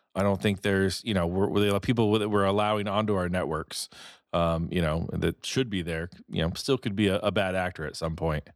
i don't think there's you know we're, we're the people that we're allowing onto our networks um you know that should be there you know still could be a, a bad actor at some point